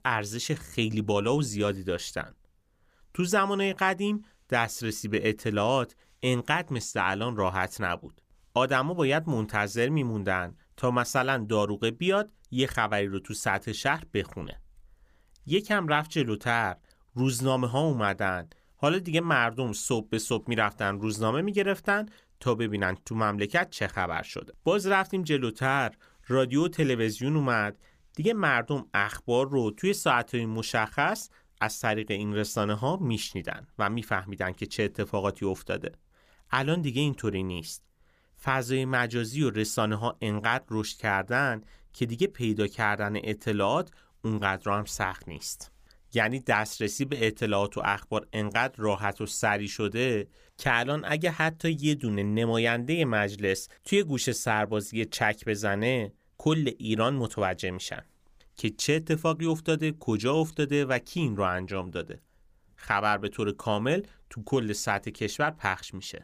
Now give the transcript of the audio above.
ارزش خیلی بالا و زیادی داشتن تو زمانه قدیم دسترسی به اطلاعات انقدر مثل الان راحت نبود آدما باید منتظر میموندن تا مثلا داروغه بیاد یه خبری رو تو سطح شهر بخونه یکم رفت جلوتر روزنامه ها اومدن حالا دیگه مردم صبح به صبح میرفتن روزنامه میگرفتن تا ببینن تو مملکت چه خبر شده باز رفتیم جلوتر رادیو و تلویزیون اومد دیگه مردم اخبار رو توی ساعت های مشخص از طریق این رسانه ها میشنیدن و میفهمیدن که چه اتفاقاتی افتاده الان دیگه اینطوری نیست فضای مجازی و رسانه ها انقدر رشد کردن که دیگه پیدا کردن اطلاعات اونقدر هم سخت نیست یعنی دسترسی به اطلاعات و اخبار انقدر راحت و سری شده که الان اگه حتی یه دونه نماینده مجلس توی گوش سربازی چک بزنه کل ایران متوجه میشن که چه اتفاقی افتاده کجا افتاده و کی این رو انجام داده خبر به طور کامل تو کل سطح کشور پخش میشه